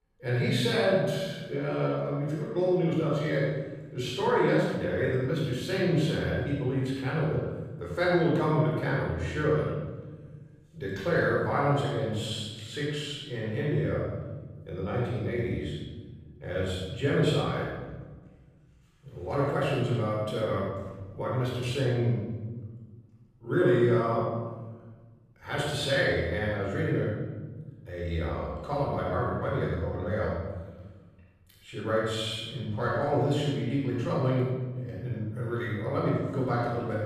and he said, uh, if you go to globalnews.ca, the story yesterday that mr. singh said he believes canada, the federal government of canada, should declare violence against sikhs in india in the 1980s as genocide. a lot of questions about uh, what mr. singh really uh, has to say. and i was reading a, a uh, column by margaret wendy in the globe and mail she writes in part all of this should be deeply troubling and, and really well, let me go back a little bit